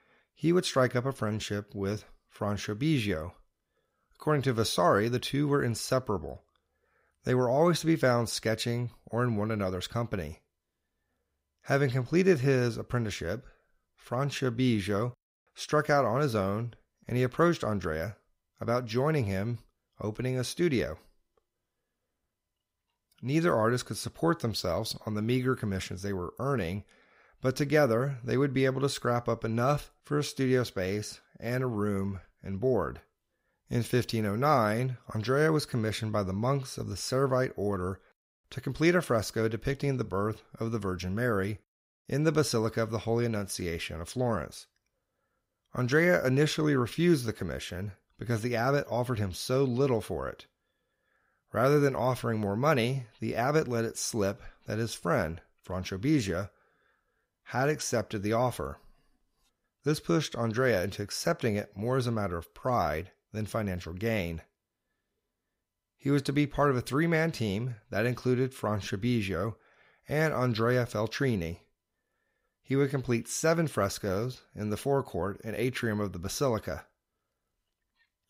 he would strike up a friendship with Bigio, according to vasari, the two were inseparable. they were always to be found sketching or in one another's company. having completed his apprenticeship, Franco Biggio struck out on his own, and he approached andrea about joining him, opening a studio. Neither artist could support themselves on the meagre commissions they were earning, but together they would be able to scrap up enough for a studio space and a room and board in fifteen o nine Andrea was commissioned by the monks of the Servite order to complete a fresco depicting the birth of the Virgin Mary in the Basilica of the Holy Annunciation of Florence. Andrea initially refused the commission because the abbot offered him so little for it rather than offering more money the abbot let it slip that his friend frantebigio had accepted the offer this pushed andrea into accepting it more as a matter of pride than financial gain he was to be part of a three-man team that included frantebigio and andrea feltrini he would complete seven frescoes in the forecourt and atrium of the basilica